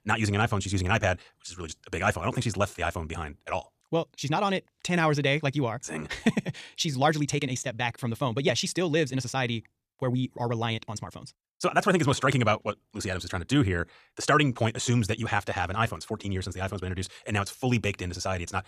not using an iPhone, she's using an iPad, which is really just a big iPhone. I don't think she's left the iPhone behind at all. Well, she's not on it 10 hours a day like you are. Zing. she's largely taken a step back from the phone. But yeah, she still lives in a society where we are reliant on smartphones. So that's what I think is most striking about what Lucy Adams is trying to do here. The starting point assumes that you have to have an iPhone. It's fourteen years since the iPhone's been introduced, and now it's fully baked into society. It's not